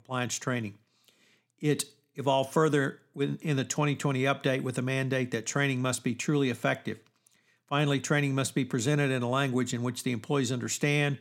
training. It evolved further in the 2020 update with a mandate that training must be truly effective. Finally, training must be presented in a language in which the employees understand,